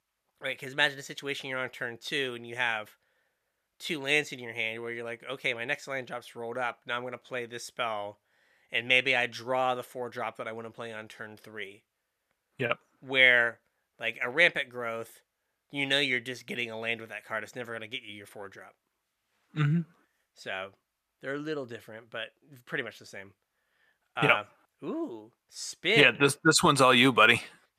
Right. Because imagine a situation you're on turn two and you have two lands in your hand, where you're like, okay, my next land drops rolled up. Now I'm going to play this spell, and maybe I draw the four drop that I want to play on turn three. Yep. Where. Like a rampant growth, you know you're just getting a land with that card. It's never going to get you your four drop. Mm-hmm. So they're a little different, but pretty much the same. Yeah. Uh, ooh, spin. Yeah, this this one's all you, buddy.